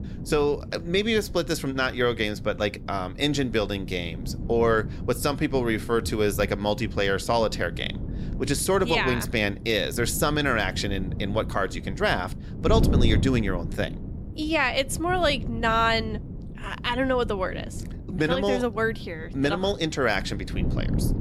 so maybe you split this from not Euro games, but like um, engine building games or what some people refer to as like a multiplayer solitaire game, which is sort of what yeah. Wingspan is. There's some interaction in, in what cards you can draft, but ultimately you're doing your own thing. Yeah, it's more like non I don't know what the word is. Minimal I feel like there's a word here. Minimal I'll... interaction between players.